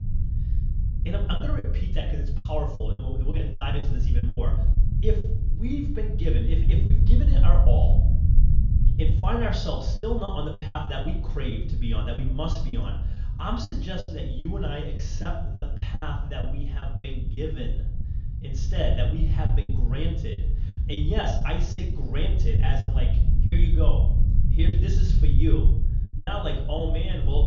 and i'm going to repeat that because it's powerful and we're going to dive into this even more if we've been given if, if we've given it our all and find ourselves still not on the path that we crave to be on that we must be on i'm suggesting that you and i accept the path that we have been given instead that we have been granted and yes i say granted as in like here you go here's this is for you not like oh man well